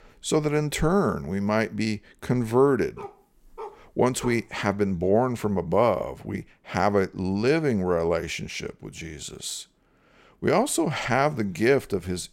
so that in turn we might be converted. Once we have been born from above, we have a living relationship with Jesus. We also have the gift of his